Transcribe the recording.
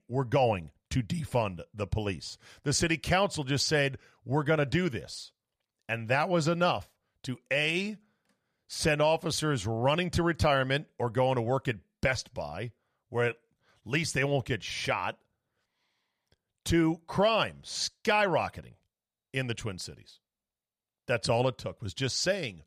we're going to defund the police the city council just said we're going to do this and that was enough to a send officers running to retirement or going to work at best buy where at least they won't get shot to crime skyrocketing in the twin cities that's all it took was just saying